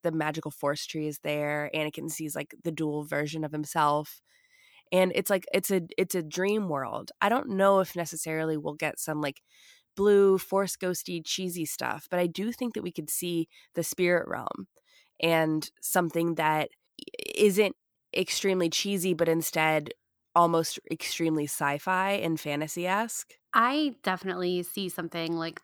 the magical force tree is there. Anakin sees like the dual version of himself. And it's like, it's a, it's a dream world. I don't know if necessarily we'll get some like blue force ghosty cheesy stuff, but I do think that we could see the spirit realm and something that isn't extremely cheesy but instead almost extremely sci-fi and fantasy-esque i definitely see something like